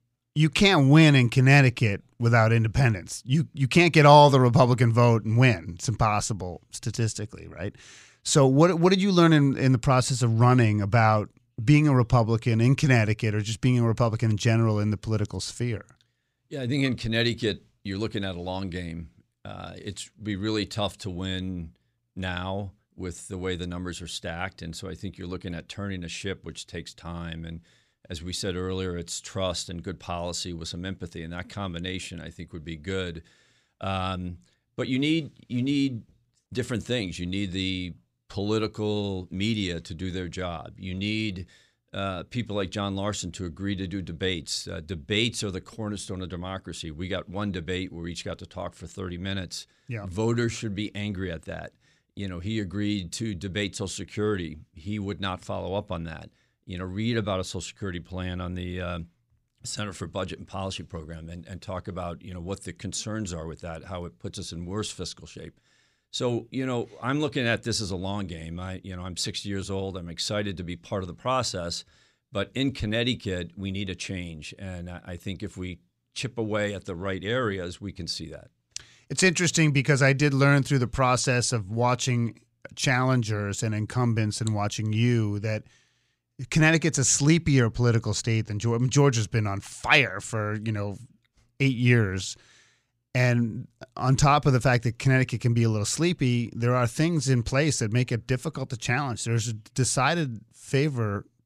you can't win in Connecticut without independence. You, you can't get all the Republican vote and win. It's impossible statistically, right? So, what, what did you learn in, in the process of running about being a Republican in Connecticut or just being a Republican in general in the political sphere? Yeah, I think in Connecticut, you're looking at a long game. Uh, it's be really tough to win now with the way the numbers are stacked. And so I think you're looking at turning a ship, which takes time. And as we said earlier, it's trust and good policy with some empathy. And that combination, I think, would be good. Um, but you need you need different things. You need the political media to do their job. You need, uh, people like John Larson to agree to do debates. Uh, debates are the cornerstone of democracy. We got one debate where we each got to talk for 30 minutes. Yeah. Voters should be angry at that. You know, he agreed to debate social security. He would not follow up on that. You know, read about a social security plan on the uh, Center for Budget and Policy Program and, and talk about you know what the concerns are with that, how it puts us in worse fiscal shape. So, you know, I'm looking at this as a long game. I, you know, I'm 60 years old. I'm excited to be part of the process. But in Connecticut, we need a change. And I think if we chip away at the right areas, we can see that. It's interesting because I did learn through the process of watching challengers and incumbents and watching you that Connecticut's a sleepier political state than Georgia. I mean, Georgia's been on fire for, you know, eight years. And on top of the fact that Connecticut can be a little sleepy, there are things in place that make it difficult to challenge. There's a decided favor